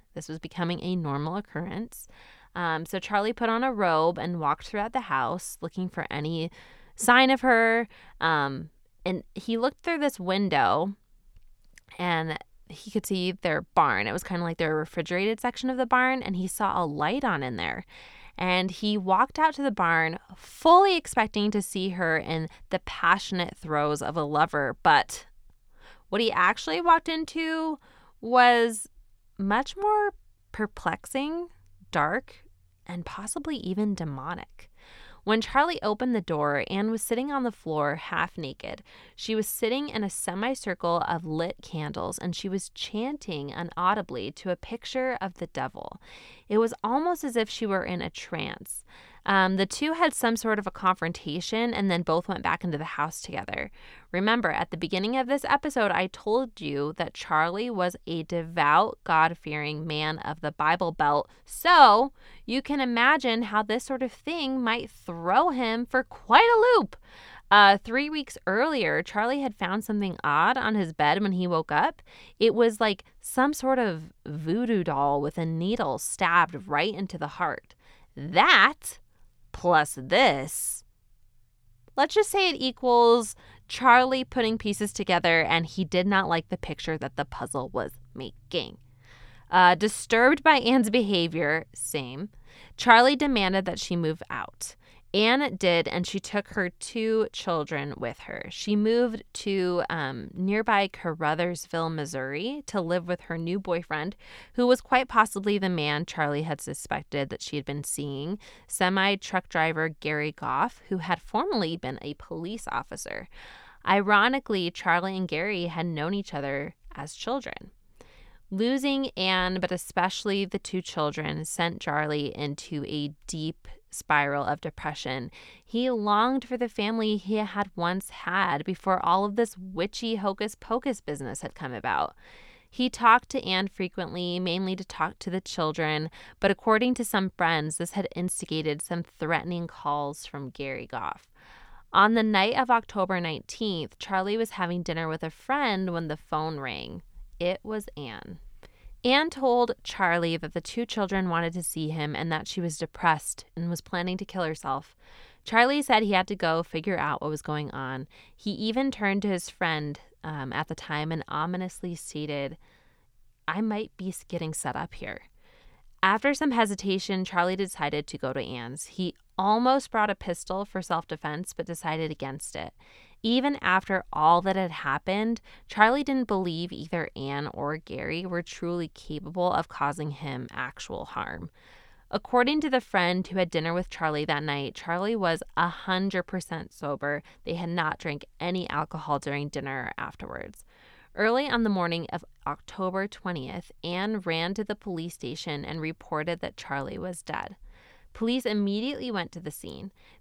This was becoming a normal occurrence. Um, so, Charlie put on a robe and walked throughout the house looking for any sign of her. Um, and he looked through this window and. He could see their barn. It was kind of like their refrigerated section of the barn, and he saw a light on in there. And he walked out to the barn, fully expecting to see her in the passionate throes of a lover. But what he actually walked into was much more perplexing, dark, and possibly even demonic. When Charlie opened the door, Anne was sitting on the floor, half naked. She was sitting in a semicircle of lit candles and she was chanting unaudibly to a picture of the devil. It was almost as if she were in a trance. Um, the two had some sort of a confrontation and then both went back into the house together. Remember, at the beginning of this episode, I told you that Charlie was a devout, God fearing man of the Bible Belt. So you can imagine how this sort of thing might throw him for quite a loop. Uh, three weeks earlier, Charlie had found something odd on his bed when he woke up. It was like some sort of voodoo doll with a needle stabbed right into the heart. That. Plus this, let's just say it equals Charlie putting pieces together and he did not like the picture that the puzzle was making. Uh, disturbed by Anne's behavior, same, Charlie demanded that she move out anne did and she took her two children with her she moved to um, nearby carruthersville missouri to live with her new boyfriend who was quite possibly the man charlie had suspected that she had been seeing semi-truck driver gary goff who had formerly been a police officer ironically charlie and gary had known each other as children losing anne but especially the two children sent charlie into a deep spiral of depression he longed for the family he had once had before all of this witchy hocus pocus business had come about he talked to anne frequently mainly to talk to the children but according to some friends this had instigated some threatening calls from gary goff. on the night of october nineteenth charlie was having dinner with a friend when the phone rang it was anne. Anne told Charlie that the two children wanted to see him and that she was depressed and was planning to kill herself. Charlie said he had to go figure out what was going on. He even turned to his friend um, at the time and ominously stated, I might be getting set up here. After some hesitation, Charlie decided to go to Anne's. He almost brought a pistol for self defense, but decided against it even after all that had happened charlie didn't believe either anne or gary were truly capable of causing him actual harm according to the friend who had dinner with charlie that night charlie was a hundred percent sober they had not drank any alcohol during dinner or afterwards. early on the morning of october twentieth anne ran to the police station and reported that charlie was dead. Police immediately went to the scene.